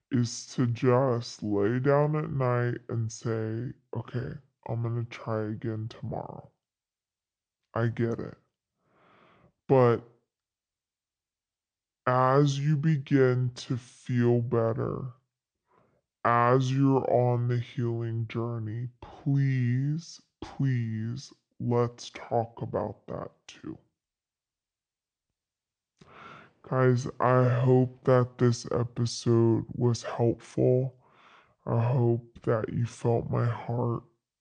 is to just lay down at night and say, okay, I'm going to try again tomorrow. I get it. But as you begin to feel better as you're on the healing journey please please let's talk about that too guys i hope that this episode was helpful i hope that you felt my heart